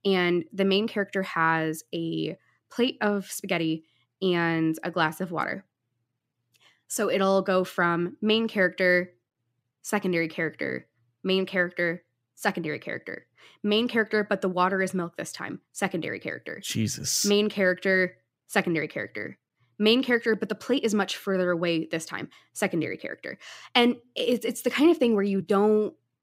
and the main character has a Plate of spaghetti and a glass of water. So it'll go from main character, secondary character, main character, secondary character, main character, but the water is milk this time, secondary character. Jesus. Main character, secondary character, main character, but the plate is much further away this time, secondary character. And it's, it's the kind of thing where you don't